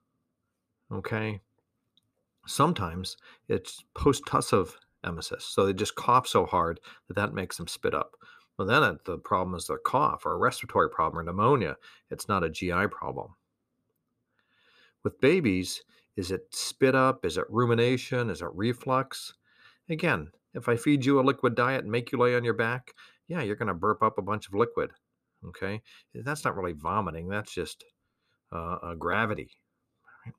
Okay. Sometimes it's post-tussive emesis. So they just cough so hard that that makes them spit up. Well, then the problem is their cough or a respiratory problem or pneumonia. It's not a GI problem. With babies, is it spit up? Is it rumination? Is it reflux? Again, if I feed you a liquid diet and make you lay on your back, yeah, you're going to burp up a bunch of liquid. Okay. That's not really vomiting. That's just... Uh, uh, gravity